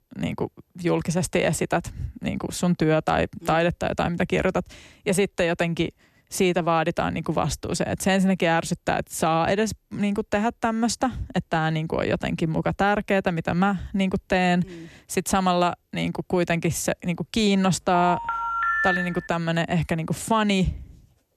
niinku julkisesti esität, niinku sun työ tai taidetta tai jotain, mitä kirjoitat. Ja sitten jotenkin siitä vaaditaan niinku vastuuseen. Et se ensinnäkin ärsyttää, että saa edes niinku tehdä tämmöistä, että tämä niinku on jotenkin muka tärkeää, mitä mä niinku teen. Mm. Sitten samalla niinku kuitenkin se niinku kiinnostaa. Tämä oli niinku tämmöinen ehkä niinku fani,